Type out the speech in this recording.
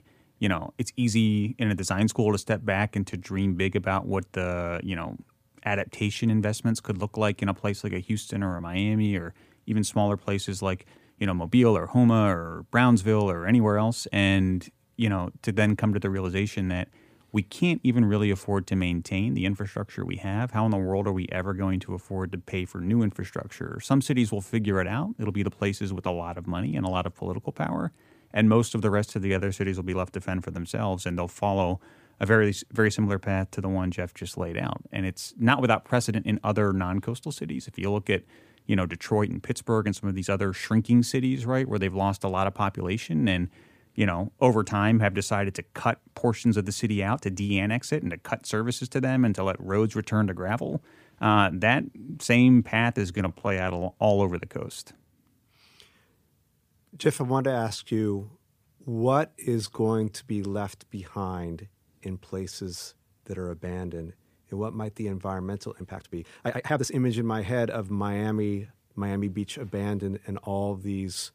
You know, it's easy in a design school to step back and to dream big about what the, you know, adaptation investments could look like in a place like a Houston or a Miami or even smaller places like, you know, Mobile or Homa or Brownsville or anywhere else. And, you know, to then come to the realization that we can't even really afford to maintain the infrastructure we have. How in the world are we ever going to afford to pay for new infrastructure? Some cities will figure it out. It'll be the places with a lot of money and a lot of political power and most of the rest of the other cities will be left to fend for themselves and they'll follow a very very similar path to the one Jeff just laid out and it's not without precedent in other non-coastal cities if you look at you know Detroit and Pittsburgh and some of these other shrinking cities right where they've lost a lot of population and you know over time have decided to cut portions of the city out to de-annex it and to cut services to them and to let roads return to gravel uh, that same path is going to play out all over the coast Jeff I want to ask you what is going to be left behind in places that are abandoned, and what might the environmental impact be? I, I have this image in my head of Miami, Miami Beach abandoned, and all these